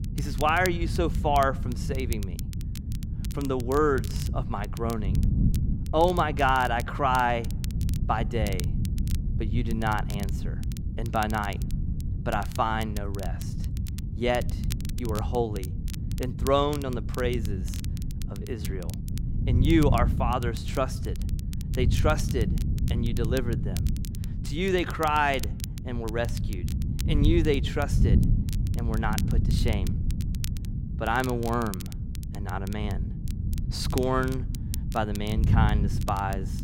he says why are you so far from saving me from the words of my groaning oh my god i cry by day but you do not answer and by night but i find no rest yet you are holy Enthroned on the praises of Israel. In you, our fathers trusted. They trusted and you delivered them. To you, they cried and were rescued. In you, they trusted and were not put to shame. But I'm a worm and not a man, scorned by the mankind, despised